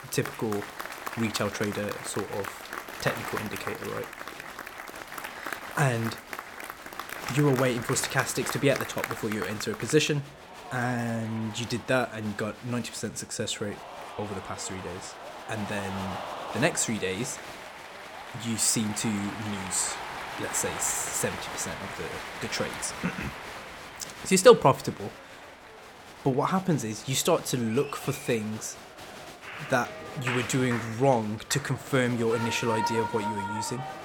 a typical retail trader sort of technical indicator, right? and you were waiting for stochastics to be at the top before you enter a position and you did that and you got 90% success rate over the past three days and then the next three days you seem to lose let's say 70% of the the trades so you're still profitable but what happens is you start to look for things that you were doing wrong to confirm your initial idea of what you were using.